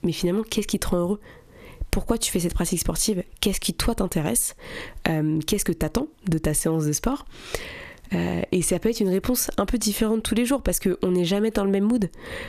mais finalement qu'est-ce qui te rend heureux Pourquoi tu fais cette pratique sportive Qu'est-ce qui toi t'intéresse euh, Qu'est-ce que attends de ta séance de sport euh, Et ça peut être une réponse un peu différente tous les jours parce qu'on n'est jamais dans le même mood.